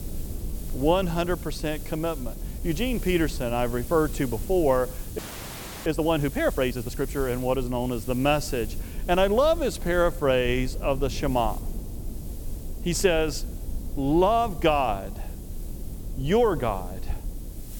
100% commitment. Eugene Peterson, I've referred to before, is the one who paraphrases the scripture in what is known as the message. And I love his paraphrase of the Shema. He says, Love God, your God,